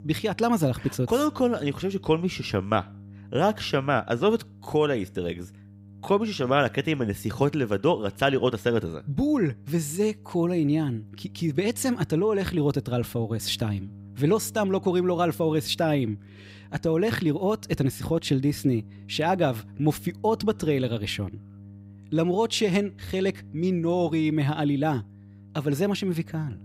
בחייאת, למה זה הלך פיצוץ? קודם כל, אני חושב שכל מי ששמע, רק שמע, עזוב את כל האיסטר אגז, כל מי ששמע על הקטע עם הנסיכות לבדו, רצה לראות את הסרט הזה. בול! וזה כל העניין, כי, כי בעצם אתה לא הולך לראות את רלפה אורס 2. ולא סתם לא קוראים לו ראלפורס 2. אתה הולך לראות את הנסיכות של דיסני, שאגב, מופיעות בטריילר הראשון. למרות שהן חלק מינורי מהעלילה, אבל זה מה שמביא קהל.